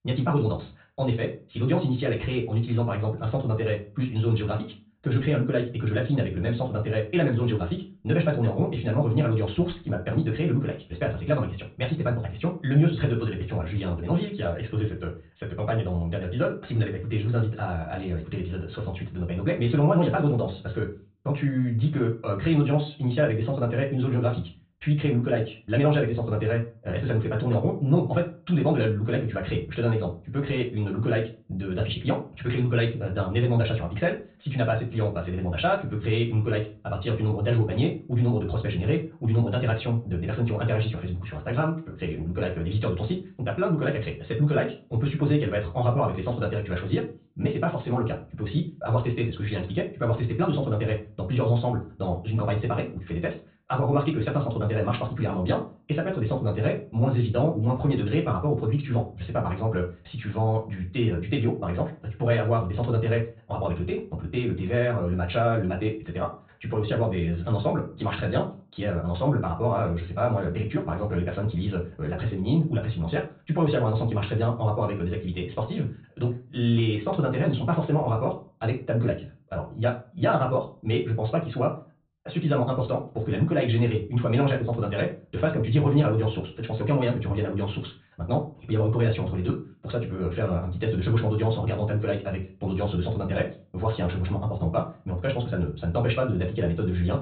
n'y a-t-il pas redondance En effet, si l'audience initiale est créée en utilisant par exemple un centre d'intérêt plus une zone géographique, que je crée un lookalike et que je l'affine avec le même centre d'intérêt et la même zone géographique, ne vais-je pas tourner en rond et finalement revenir à l'audience source qui m'a permis de créer le lookalike J'espère être assez clair dans ma question. Merci Stéphane pour ta question. Le mieux, ce serait de poser la question à Julien de Ménonville qui a exposé cette, cette campagne dans mon dernier épisode. Si vous ne l'avez pas écouté, je vous invite à aller écouter l'épisode 68 de No Pay No Play. Mais selon moi, non, il n'y a pas de redondance parce que quand tu dis que euh, créer une audience initiale avec des centres d'intérêt, une zone géographique, puis créer une lookalike, la mélanger avec les centres d'intérêt, euh, est-ce que ça ne nous fait pas tourner en rond Non. En fait, tout dépend de la lookalike que tu vas créer. Je te donne un exemple. Tu peux créer une lookalike de, d'un fichier client. Tu peux créer une lookalike euh, d'un événement d'achat sur un pixel. Si tu n'as pas assez de clients ou pas assez d'événements d'achat, tu peux créer une lookalike à partir du nombre d'ajouts au panier ou du nombre de prospects générés ou du nombre d'interactions de, des personnes qui ont interagi sur Facebook ou sur Instagram. Tu peux créer une lookalike des visiteurs de ton site, donc tu as plein de lookalikes à créer. Cette lookalike, on peut supposer qu'elle va être en rapport avec les centres d'intérêt que tu vas choisir, mais ce n'est pas forcément le cas. Tu peux aussi avoir testé, c'est ce que Julien expliquait, tu peux avoir testé plein de centres d'intérêt dans plusieurs ensembles, dans une campagne séparée où tu fais des tests, avoir remarqué que certains centres d'intérêt marchent particulièrement bien, et ça peut être des centres d'intérêt moins évidents ou moins premier degré par rapport aux produits que tu vends. Je ne sais pas, par exemple, si tu vends du thé, du thé bio, par exemple, tu pourrais avoir des centres d'intérêt en rapport avec le thé. Donc le thé, le thé vert, le matcha, le maté, etc. Tu pourrais aussi avoir des, un ensemble qui marche très bien, qui est un ensemble par rapport à, je ne sais pas, moi, des lectures. Par exemple, les personnes qui lisent la presse féminine ou la presse financière. Tu pourrais aussi avoir un ensemble qui marche très bien en rapport avec des activités sportives. Donc, les centres d'intérêt ne sont pas forcément en rapport avec ta lookalike. Alors, il y a, y a un rapport, mais je ne pense pas qu'il soit suffisamment important pour que la lookalike générée, une fois mélangée à tes centres d'intérêt, te fasse, comme tu dis, revenir à l'audience source. En fait, je pense qu'il n'y a aucun moyen que tu reviennes à l'audience source. Maintenant, il peut y avoir une corrélation entre les deux. Pour ça, tu peux faire un, un petit test de chevauchement d'audience en regardant ta lookalike avec ton audience de centre d'intérêt, voir s'il y a un chevauchement important ou pas. Mais en tout cas, je pense que ça ne, ça ne t'empêche pas de, d'appliquer la méthode de Julien,